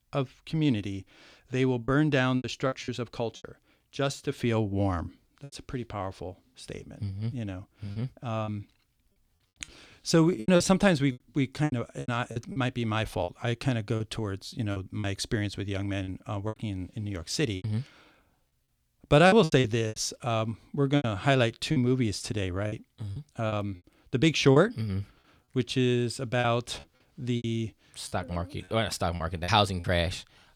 of community, they will burn down the structures of culture just to feel warm. That's a pretty powerful statement, mm-hmm. you know. Mm-hmm. Um, so we, you know, sometimes we, we kind of and I, it might be my fault I kind of go towards, you know, my experience with young men uh, working in, in New York City. Mm-hmm. But I will say this: um, we're going to highlight two movies today, right? Mm-hmm. Um, the Big Short, mm-hmm. which is about the stock market uh, oh, not stock market, the housing crash.